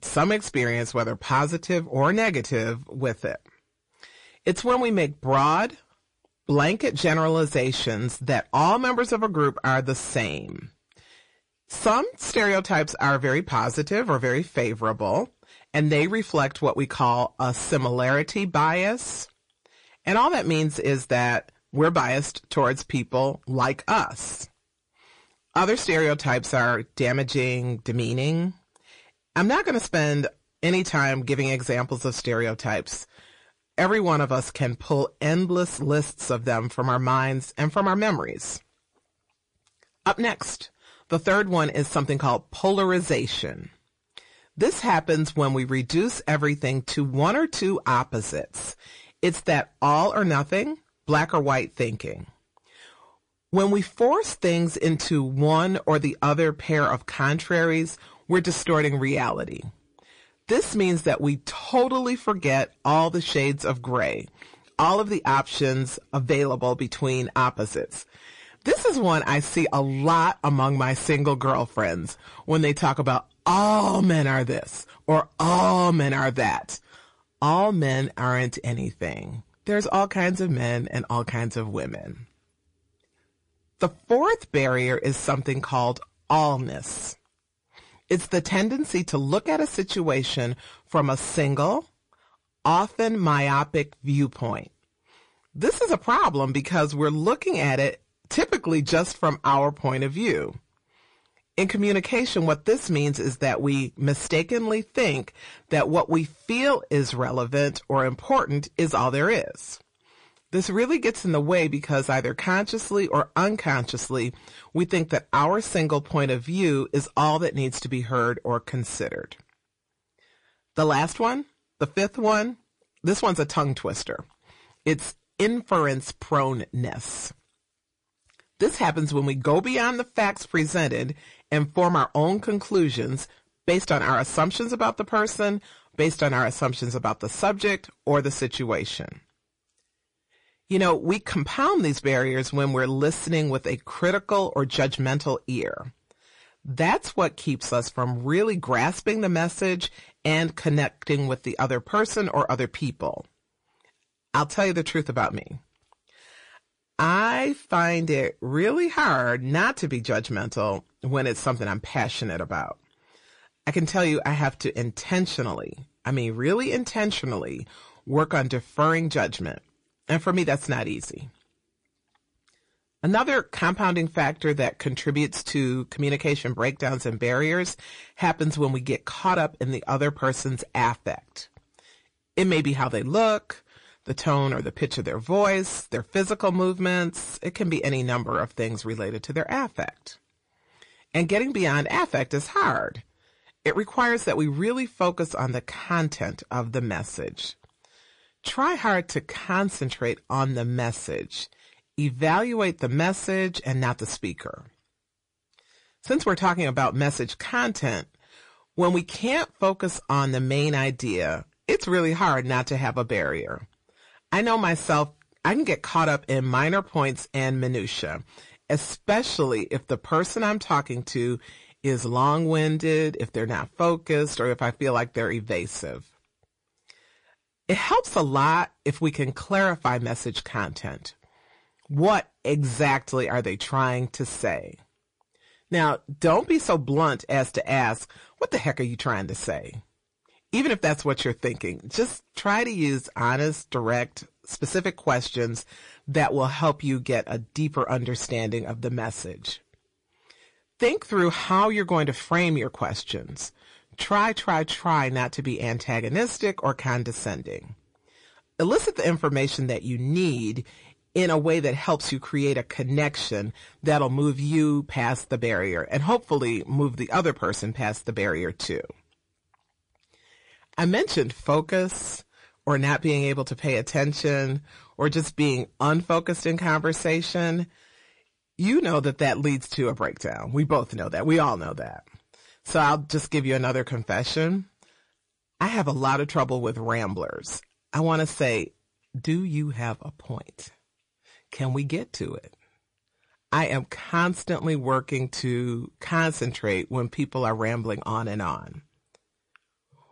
some experience, whether positive or negative, with it. It's when we make broad, blanket generalizations that all members of a group are the same. Some stereotypes are very positive or very favorable, and they reflect what we call a similarity bias. And all that means is that. We're biased towards people like us. Other stereotypes are damaging, demeaning. I'm not going to spend any time giving examples of stereotypes. Every one of us can pull endless lists of them from our minds and from our memories. Up next, the third one is something called polarization. This happens when we reduce everything to one or two opposites it's that all or nothing. Black or white thinking. When we force things into one or the other pair of contraries, we're distorting reality. This means that we totally forget all the shades of gray, all of the options available between opposites. This is one I see a lot among my single girlfriends when they talk about all men are this or all men are that. All men aren't anything. There's all kinds of men and all kinds of women. The fourth barrier is something called allness. It's the tendency to look at a situation from a single, often myopic viewpoint. This is a problem because we're looking at it typically just from our point of view. In communication, what this means is that we mistakenly think that what we feel is relevant or important is all there is. This really gets in the way because, either consciously or unconsciously, we think that our single point of view is all that needs to be heard or considered. The last one, the fifth one, this one's a tongue twister. It's inference proneness. This happens when we go beyond the facts presented and form our own conclusions based on our assumptions about the person, based on our assumptions about the subject or the situation. You know, we compound these barriers when we're listening with a critical or judgmental ear. That's what keeps us from really grasping the message and connecting with the other person or other people. I'll tell you the truth about me. I find it really hard not to be judgmental when it's something I'm passionate about. I can tell you, I have to intentionally, I mean, really intentionally, work on deferring judgment. And for me, that's not easy. Another compounding factor that contributes to communication breakdowns and barriers happens when we get caught up in the other person's affect. It may be how they look. The tone or the pitch of their voice, their physical movements, it can be any number of things related to their affect. And getting beyond affect is hard. It requires that we really focus on the content of the message. Try hard to concentrate on the message, evaluate the message and not the speaker. Since we're talking about message content, when we can't focus on the main idea, it's really hard not to have a barrier i know myself i can get caught up in minor points and minutia especially if the person i'm talking to is long-winded if they're not focused or if i feel like they're evasive it helps a lot if we can clarify message content what exactly are they trying to say now don't be so blunt as to ask what the heck are you trying to say even if that's what you're thinking, just try to use honest, direct, specific questions that will help you get a deeper understanding of the message. Think through how you're going to frame your questions. Try, try, try not to be antagonistic or condescending. Elicit the information that you need in a way that helps you create a connection that'll move you past the barrier and hopefully move the other person past the barrier too. I mentioned focus or not being able to pay attention or just being unfocused in conversation. You know that that leads to a breakdown. We both know that. We all know that. So I'll just give you another confession. I have a lot of trouble with ramblers. I wanna say, do you have a point? Can we get to it? I am constantly working to concentrate when people are rambling on and on.